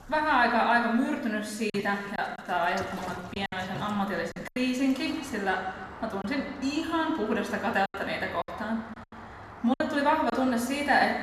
vähän aikaa aika myrtynyt siitä ja tämä aiheutti mulle pienoisen ammatillisen kriisinkin, sillä mä tunsin ihan puhdasta kateutta niitä kohtaan. Mulle tuli vahva tunne siitä,